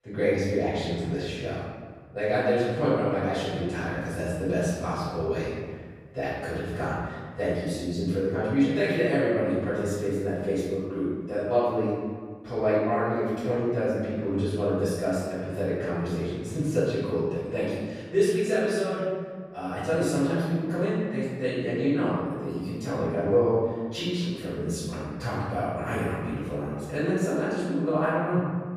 the greatest reaction to this show like I, there's a point where i'm like i should retire because that's the best possible way that could have gone thank you susan for the contribution thank you to everybody who participates in that facebook group that lovely polite army of 20000 people who just want to discuss empathetic conversations it's such a cool thing thank you this week's episode uh, i tell you sometimes people come in they, they, and you know they, you can tell they got a little cheat sheet in front of them this is what i'm going to talk about when i get on beautiful anonymous and then sometimes there's people go i don't know